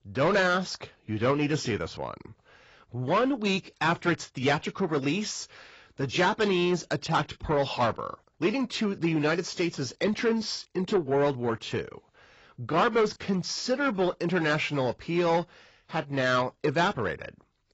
Don't ask, you don't need to see this one. One week after its theatrical release, the Japanese attacked Pearl Harbor, leading to the United States' entrance into World War II. Garbo's considerable international appeal had now evaporated,